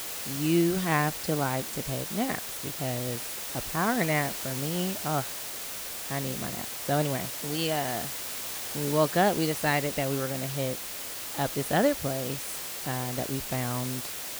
you have to like to take naps because a power nap for me oh, i need my naps. so anyway we uh when we woke up we decided that we were going to hit up this other place uh that we found